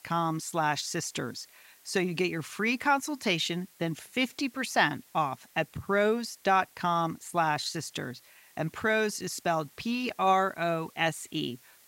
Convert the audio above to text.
slash sisters so you get your free consultation then 50% off at pros.com slash sisters and pros is spelled p-r-o-s-e